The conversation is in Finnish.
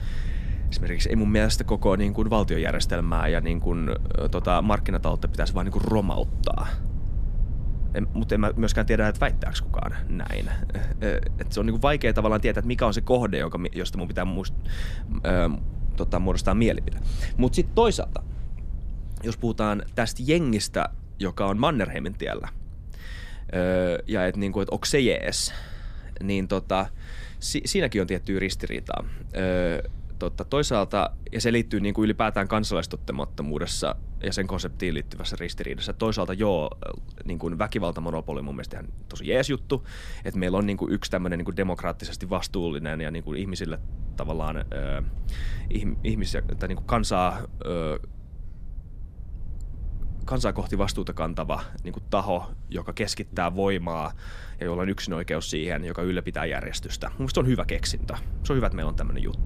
ei mun mielestä koko niin ku, valtiojärjestelmää ja niin tuota, markkinataloutta pitäisi vaan niin ku, romauttaa. E, Mutta en mä myöskään tiedä, että väittääks kukaan näin. E, et, se on niin ku, vaikea tavallaan tietää, että mikä on se kohde, joka, josta mun pitää muistaa. Tota, muodostaa mielipidettä. Mutta sitten toisaalta, jos puhutaan tästä jengistä, joka on Mannerheimin tiellä öö, ja että niinku, et, onko ok se jees, niin tota, si- siinäkin on tiettyä ristiriitaa. Öö, tota, toisaalta, ja se liittyy niinku ylipäätään kansalaistottamattomuudessa ja sen konseptiin liittyvässä ristiriidassa. Toisaalta joo, niin kuin väkivaltamonopoli on mun mielestä ihan tosi jees juttu, että meillä on niin kuin yksi tämmöinen niin demokraattisesti vastuullinen ja niin kuin ihmisille tavallaan äh, ihmisiä, tai niin kuin kansaa, äh, kansaa, kohti vastuuta kantava niin kuin taho, joka keskittää voimaa ja jolla on yksin oikeus siihen, joka ylläpitää järjestystä. Mun se on hyvä keksintö. Se on hyvä, että meillä on tämmöinen